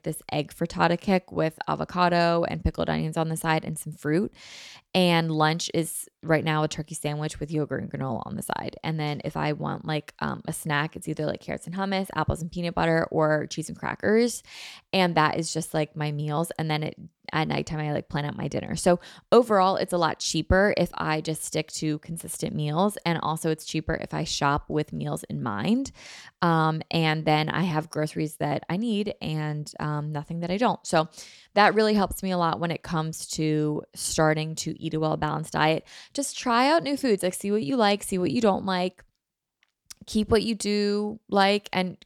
this egg frittata kick with avocado and pickled onions on the side and some fruit. And lunch is right now a turkey sandwich with yogurt and granola on the side. And then, if I want like um, a snack, it's either like carrots and hummus, apples and peanut butter, or cheese and crackers. And that is just like my meals. And then it at nighttime, I like plan out my dinner. So overall, it's a lot cheaper if I just stick to consistent meals. And also, it's cheaper if I shop with meals in mind. Um, and then I have groceries that I need and um, nothing that I don't. So that really helps me a lot when it comes to starting to eat a well balanced diet. Just try out new foods, like see what you like, see what you don't like keep what you do like and